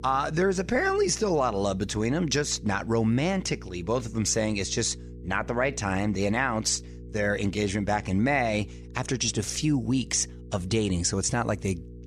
uh there's apparently still a lot of love between them, just not romantically. Both of them saying it's just. Not the right time. They announced their engagement back in May after just a few weeks of dating. So it's not like they